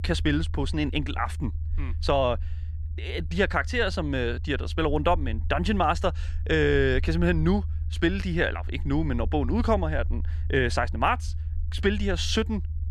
kan spilles på sådan en enkelt aften. Mm. Så de her karakterer, som de her, der spiller rundt om med en dungeon master, øh, kan simpelthen nu spille de her, eller ikke nu, men når bogen udkommer her den øh, 16. marts, spille de her 17